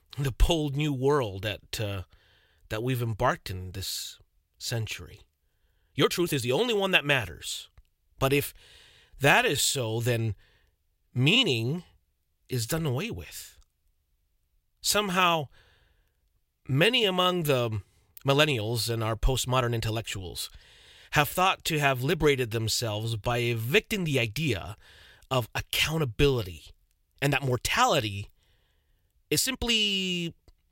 the polled new world that uh, that we've embarked in this century. Your truth is the only one that matters, but if that is so then meaning is done away with somehow many among the Millennials and our postmodern intellectuals have thought to have liberated themselves by evicting the idea of accountability, and that mortality is simply